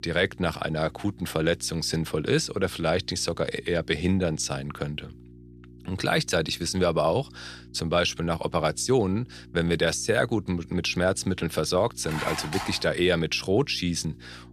direkt nach einer akuten Verletzung sinnvoll ist oder vielleicht nicht sogar eher behindernd sein könnte. Und gleichzeitig wissen wir aber auch, zum Beispiel nach Operationen, wenn wir da sehr gut mit Schmerzmitteln versorgt sind, also wirklich da eher mit Schrot schießen